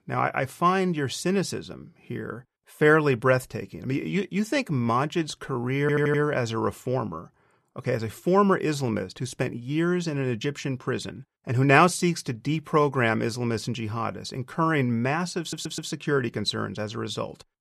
now. I, I find your cynicism here fairly breathtaking. I mean, you—you you think Majid's career as a reformer, okay, as a former Islamist who spent years in an Egyptian prison and who now seeks to deprogram Islamists and jihadists, incurring massive security concerns as a result